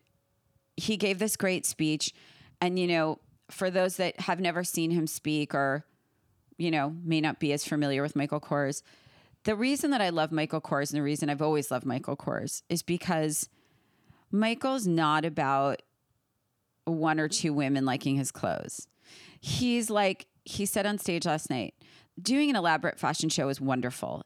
he gave this great speech. And, you know, for those that have never seen him speak or, you know, may not be as familiar with Michael Kors, the reason that I love Michael Kors and the reason I've always loved Michael Kors is because Michael's not about one or two women liking his clothes. He's like, he said on stage last night, doing an elaborate fashion show is wonderful